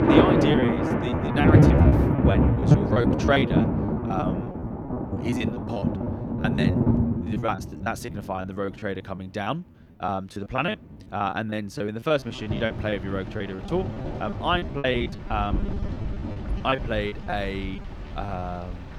the idea is the, the narrative that f- went was your rogue trader um, is in the pod. And then the rats that signifying the rogue trader coming down um, to the planet. Uh, and then, so in the first mission, you don't play as your rogue trader at all. Um, I played, um, I played a um,